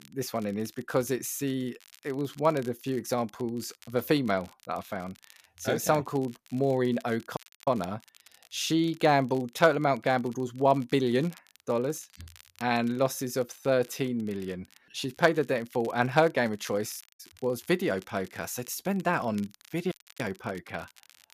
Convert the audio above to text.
this one in is because it's the it was one of the few examples of a female that I found. So okay. it's someone called Maureen O'Connor. She gambled, total amount gambled was one billion dollars and losses of 13 million. She's paid her debt in full and her game of choice was video poker. So to spend that on video poker.